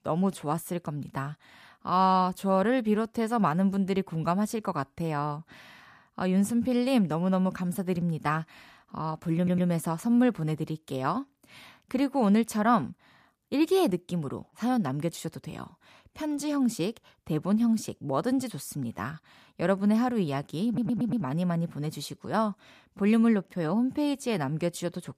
너무 좋았을 겁니다. 아 어, 저를 비롯해서 많은 분들이 공감하실 것 같아요. 아, 어, 윤순필님, 너무너무 감사드립니다. 어, 볼륨에서 선물 보내드릴게요. 그리고 오늘처럼, 일기의 느낌으로 사연 남겨주셔도 돼요. 편지 형식, 대본 형식, 뭐든지 좋습니다. 여러분의 하루 이야기 많이 많이 보내주시고요. 볼륨을 높여 요 홈페이지에 남겨주셔도